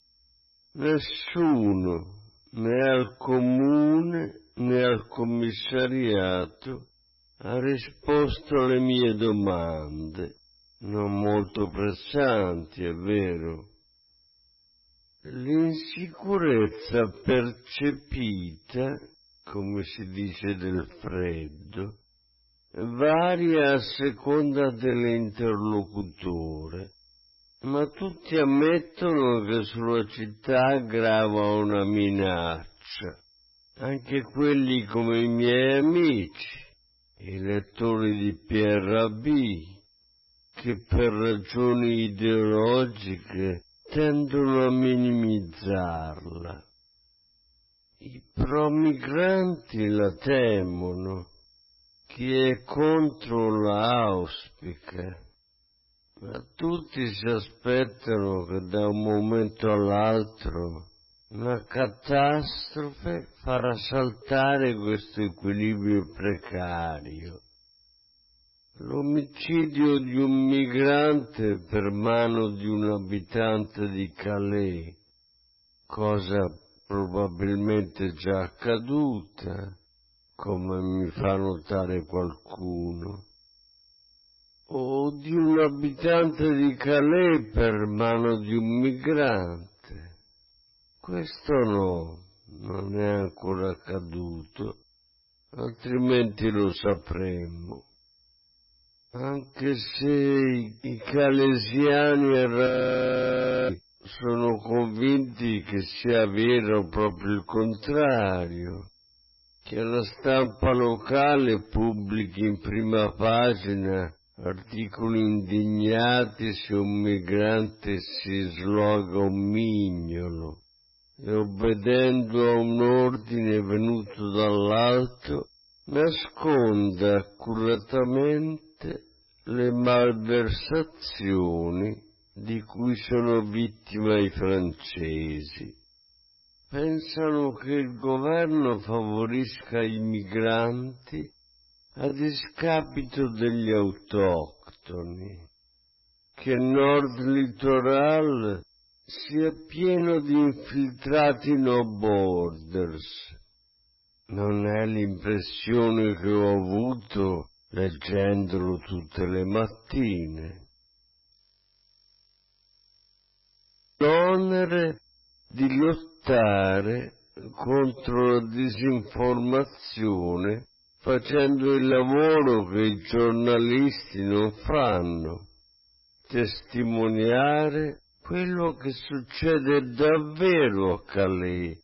Nessuno, né al comune né al commissariato, ha risposto alle mie domande, non molto pressanti, è vero. L'insicurezza percepita, come si dice del freddo, varia a seconda dell'interlocutore, ma tutti ammettono che sulla città grava una minaccia, anche quelli come i miei amici, i lettori di Pierre B che per ragioni ideologiche tendono a minimizzarla. I pro-migranti la temono, chi è contro la auspica, ma tutti si aspettano che da un momento all'altro una catastrofe farà saltare questo equilibrio precario. L'omicidio di un migrante per mano di un abitante di Calais, cosa probabilmente già accaduta, come mi fa notare qualcuno, o di un abitante di Calais per mano di un migrante, questo no, non è ancora accaduto, altrimenti lo sapremmo. Anche se i calesiani arrabbiati sono convinti che sia vero proprio il contrario, che la stampa locale pubblichi in prima pagina articoli indignati se un migrante si sloga un mignolo e, obbedendo a un ordine venuto dall'alto, nasconda accuratamente le malversazioni di cui sono vittime i francesi. Pensano che il governo favorisca i migranti a discapito degli autoctoni, che Nord Littoral sia pieno di infiltrati no borders. Non è l'impressione che ho avuto leggendolo tutte le mattine. l'onere di lottare contro la disinformazione facendo il lavoro che i giornalisti non fanno, testimoniare quello che succede davvero a Calais,